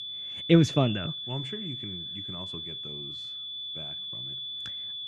it was fun though. Well, I'm sure you can you can also get those back from it.